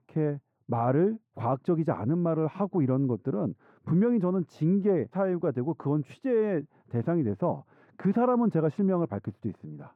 말을, 과학적이지 않은 말을 하고 이런 것들은 분명히 저는 징계 사유가 되고 그건 취재의 대상이 돼서 그 사람은 제가 실명을 밝힐 수도 있습니다.